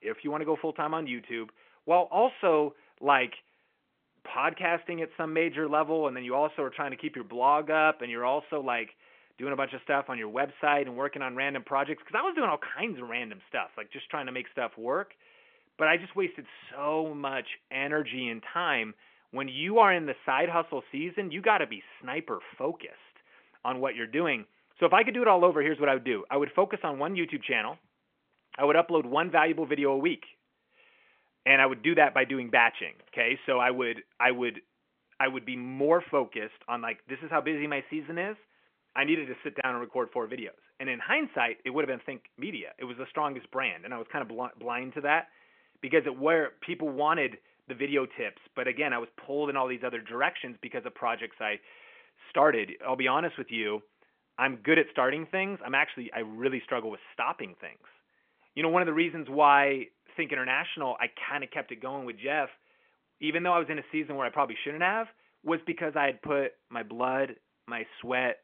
if you want to go full time on YouTube while also like podcasting at some major level. And then you also are trying to keep your blog up and you're also like doing a bunch of stuff on your website and working on random projects. Cause I was doing all kinds of random stuff, like just trying to make stuff work. But I just wasted so much energy and time. When you are in the side hustle season, you got to be sniper focused on what you're doing. So if I could do it all over, here's what I would do. I would focus on one YouTube channel. I would upload one valuable video a week. And I would do that by doing batching, okay? So I would I would I would be more focused on like this is how busy my season is. I needed to sit down and record four videos. And in hindsight, it would have been Think Media. It was the strongest brand, and I was kind of blind to that because it where people wanted the video tips. But again, I was pulled in all these other directions because of projects I Started, I'll be honest with you, I'm good at starting things. I'm actually, I really struggle with stopping things. You know, one of the reasons why Think International, I kind of kept it going with Jeff, even though I was in a season where I probably shouldn't have, was because I had put my blood, my sweat,